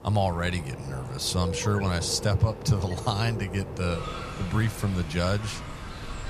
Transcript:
I'm already getting nervous. So I'm sure when I step up to the line to get the the brief from the judge,